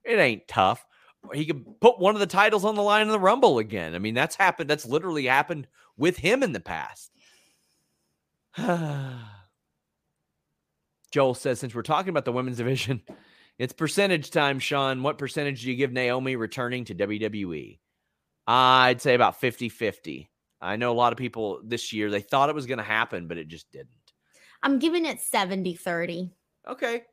it ain't tough he can put one of the titles on the line in the rumble again i mean that's happened that's literally happened with him in the past Joel says, since we're talking about the women's division, it's percentage time, Sean. What percentage do you give Naomi returning to WWE? Uh, I'd say about 50 50. I know a lot of people this year, they thought it was going to happen, but it just didn't. I'm giving it 70 30. Okay.